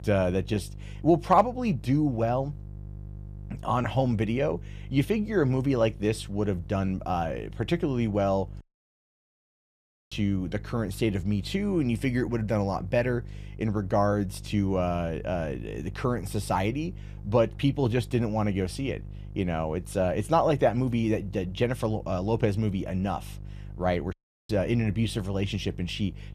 uh, that just will probably do well on home video. You figure a movie like this would have done uh, particularly well. to the current state of Me Too, and you figure it would have done a lot better in regards to uh, uh, the current society, but people just didn't want to go see it. You know, it's, uh, it's not like that movie, that, that Jennifer L- uh, Lopez movie, enough. Right, where uh, in an abusive relationship and she